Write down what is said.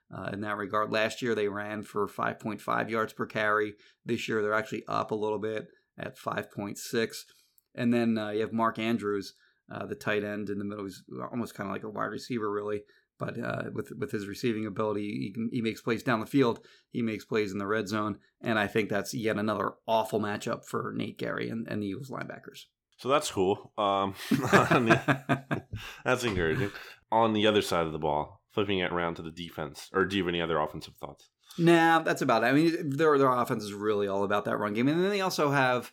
uh, in that regard last year they ran for 5.5 yards per carry this year they're actually up a little bit at 5.6. And then uh, you have Mark Andrews, uh, the tight end in the middle. He's almost kind of like a wide receiver, really, but uh, with with his receiving ability, he, can, he makes plays down the field. He makes plays in the red zone, and I think that's yet another awful matchup for Nate Gary and, and the Eagles linebackers. So that's cool. Um, that's encouraging. On the other side of the ball, flipping it around to the defense. Or do you have any other offensive thoughts? Nah, that's about it. I mean, their their offense is really all about that run game, and then they also have.